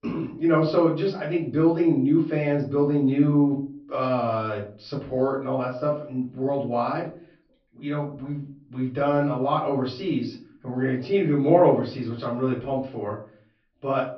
you know so just i think building new fans building new uh support and all that stuff worldwide you know we we've, we've done a lot overseas and we're going to continue to do more overseas which i'm really pumped for but